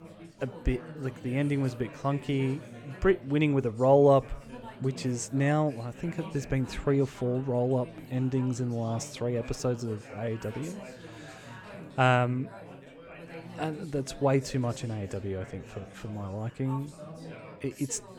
A bit like the ending was a bit clunky brit winning with a roll-up which is now i think there's been three or four roll-up endings in the last three episodes of aw um and that's way too much in aw i think for, for my liking it, it's